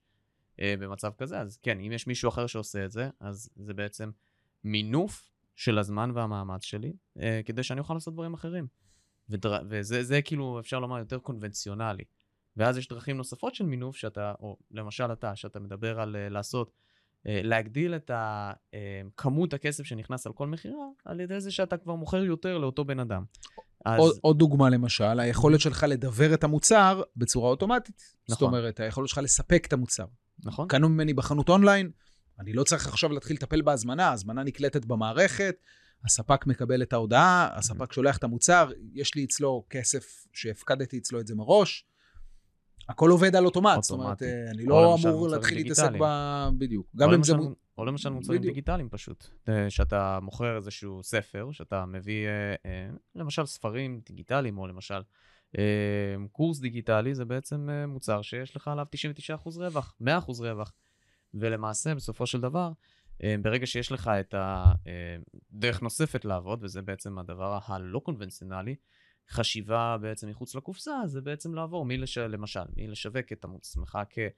אה, במצב כזה, אז כן, אם יש מישהו אחר שעושה את זה, אז זה בעצם מינוף של הזמן והמאמץ שלי, אה, כדי שאני אוכל לעשות דברים אחרים. וזה זה, זה כאילו אפשר לומר יותר קונבנציונלי. ואז יש דרכים נוספות של מינוף שאתה, או למשל אתה, שאתה מדבר על לעשות, להגדיל את כמות הכסף שנכנס על כל מכירה, על ידי זה שאתה כבר מוכר יותר לאותו בן אדם. אז... עוד, עוד דוגמה למשל, היכולת שלך לדבר את המוצר בצורה אוטומטית. נכון. זאת אומרת, היכולת שלך לספק את המוצר. נכון. קנו ממני בחנות אונליין, אני לא צריך עכשיו להתחיל לטפל בהזמנה, ההזמנה נקלטת במערכת. הספק מקבל את ההודעה, הספק שולח את המוצר, יש לי אצלו כסף שהפקדתי אצלו את זה מראש, הכל עובד על אוטומט, אוטומטתי. זאת אומרת, אני לא אמור להתחיל להתעסק ב... בדיוק. או למשל גם... מוצרים בדיוק. דיגיטליים פשוט, שאתה מוכר איזשהו ספר, שאתה מביא, למשל ספרים דיגיטליים, או למשל קורס דיגיטלי, זה בעצם מוצר שיש לך עליו 99% רווח, 100% רווח, ולמעשה בסופו של דבר, ברגע שיש לך את הדרך נוספת לעבוד, וזה בעצם הדבר הלא קונבנציונלי, חשיבה בעצם מחוץ לקופסה זה בעצם לעבור, מי לש... למשל, מי לשווק את עצמך